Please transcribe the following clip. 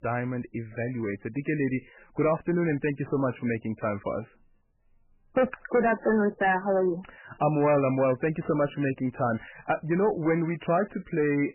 diamond evaluator DK lady good afternoon and thank you so much for making time for us good afternoon sir how are you i'm well i'm well thank you so much for making time uh, you know when we tried to play